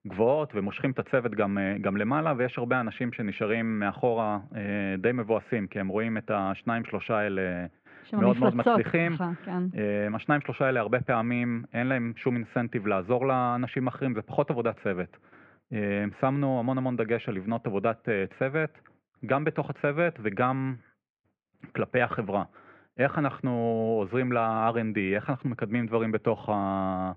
גבוהות ומושכים את הצוות גם, גם למעלה, ויש הרבה אנשים שנשארים מאחורה די מבואסים, כי הם רואים את השניים-שלושה האלה מאוד מאוד מצליחים. כן. השניים-שלושה האלה הרבה פעמים אין להם שום אינסנטיב לעזור לאנשים אחרים, זה פחות עבודת צוות. הם שמנו המון המון דגש על לבנות עבודת צוות, גם בתוך הצוות וגם כלפי החברה. איך אנחנו עוזרים ל-R&D, איך אנחנו מקדמים דברים בתוך ה...